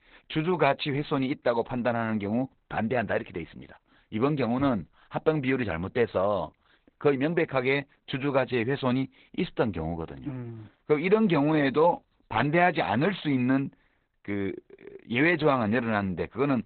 주주가치 훼손이 있다고 판단하는 경우 반대한다 이렇게 되어 있습니다. 이번 경우는 합병 비율이 잘못돼서 거의 명백하게 주주가치의 훼손이 있었던 경우거든요. 그럼 이런 경우에도 반대하지 않을 수 있는 그 예외 조항은 열어놨는데 그거는